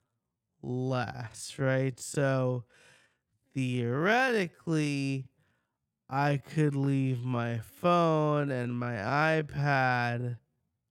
less, right? So theoretically, I could leave my phone and my iPad